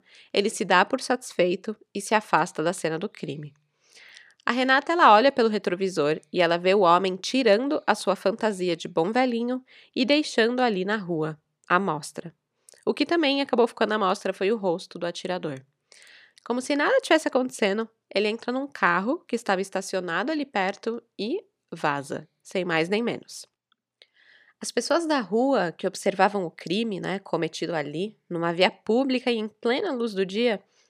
ele se dá por satisfeito e se afasta da cena do crime. A Renata ela olha pelo retrovisor e ela vê o homem tirando a sua fantasia de bom velhinho e deixando ali na rua a mostra. O que também acabou ficando à mostra foi o rosto do atirador. Como se nada tivesse acontecendo, ele entra num carro que estava estacionado ali perto e vaza, sem mais nem menos. As pessoas da rua que observavam o crime, né, cometido ali numa via pública e em plena luz do dia,